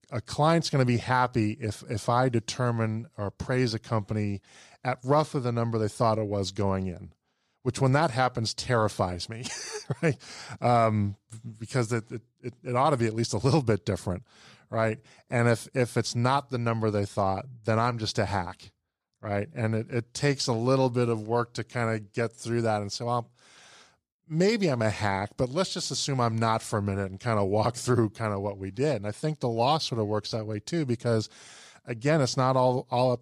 a client's going to be happy if if I determine or appraise a company at roughly the number they thought it was going in, which when that happens terrifies me, right? Um, because it, it it ought to be at least a little bit different, right? And if if it's not the number they thought, then I'm just a hack, right? And it it takes a little bit of work to kind of get through that and say, so well, Maybe I'm a hack, but let's just assume I'm not for a minute and kind of walk through kind of what we did. And I think the law sort of works that way, too, because again, it's not all all up